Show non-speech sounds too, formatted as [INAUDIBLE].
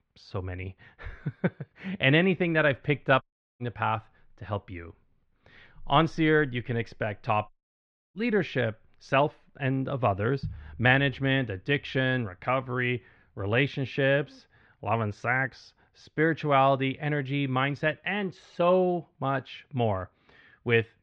so many, [LAUGHS] and anything that I've picked up along the path to help you. On Seared, you can expect topics leadership, self and of others, management, addiction, recovery, relationships love and sex, spirituality, energy, mindset and so much more with